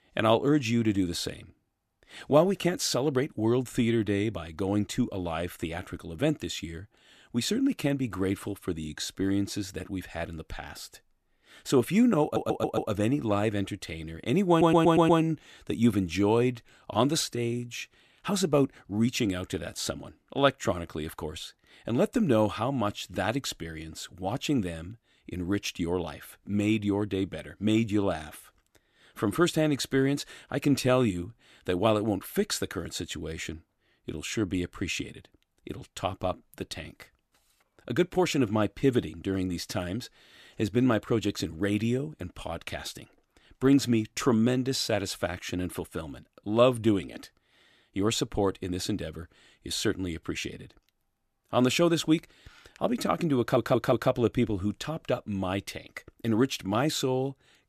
and I'll urge you to do the same. While we can't celebrate World Theater Day by going to a live theatrical event this year, we certainly can be grateful for the experiences that we've had in the past. So if you know of any live entertainer, anyone that you've enjoyed on the stage, how's about reaching out to that someone, electronically, of course, and let them know how much that experience, watching them, enriched your life, made your day better, made you laugh. From first-hand experience, I can tell you that while it won't fix the current situation, it'll sure be appreciated. It'll top up the tank. A good portion of my pivoting during these times has been my projects in radio and podcasting. Brings me tremendous satisfaction and fulfillment. Love doing it. Your support in this endeavor is certainly appreciated. On the show this week, I'll be talking to a couple of people who topped up my tank, enriched my soul,